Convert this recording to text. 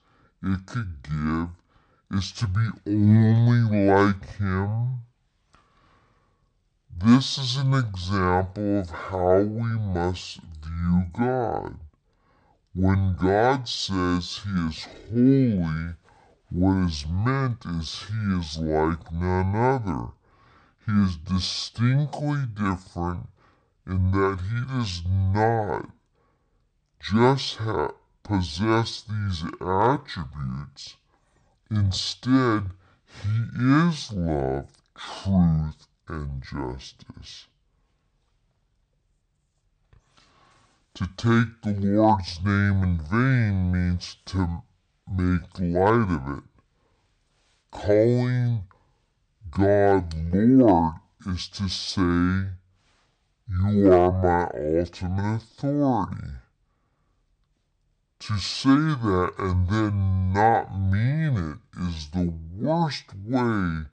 it could give is to be only like Him? This is an example of how we must view God. When God says He is holy, what is meant is He is like none other. He is distinctly different in that He does not just ha- possess these attributes, instead, He is love, truth, and justice. To take the Lord's name in vain means to make light of it. Calling God Lord is to say you are my ultimate authority. To say that and then not mean it is the worst way